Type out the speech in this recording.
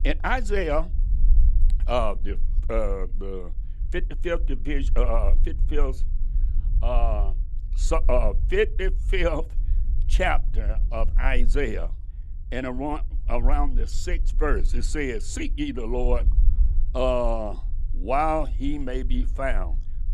in Isaiah, uh, the, uh, the 55th division, uh, 55th, uh, 55th. Chapter of Isaiah, and around, around the sixth verse, it says, Seek ye the Lord uh, while he may be found,